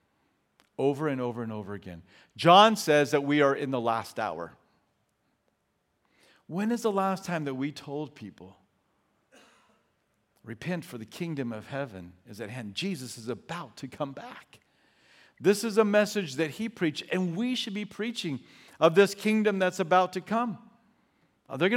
Over and over and over again. John says that we are in the last hour. When is the last time that we told people? Repent for the kingdom of heaven is at hand. Jesus is about to come back. This is a message that he preached, and we should be preaching of this kingdom that's about to come. Now, they're